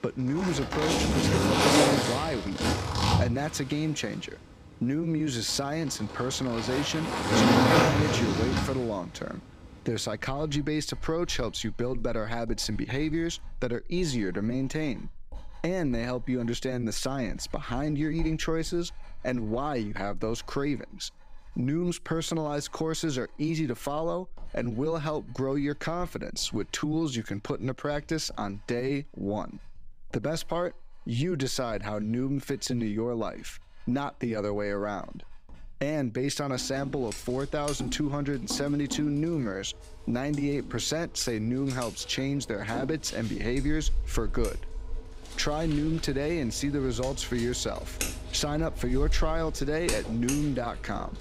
but Noom's approach puts the focus on why we eat, and that's a game changer. Noom uses science and personalization so you can manage your weight for the long term. Their psychology-based approach helps you build better habits and behaviors that are easier to maintain. And they help you understand the science behind your eating choices and why you have those cravings. Noom's personalized courses are easy to follow and will help grow your confidence with tools you can put into practice on day one. The best part you decide how Noom fits into your life, not the other way around. And based on a sample of 4,272 Noomers, 98% say Noom helps change their habits and behaviors for good. Try Noom today and see the results for yourself. Sign up for your trial today at Noom.com.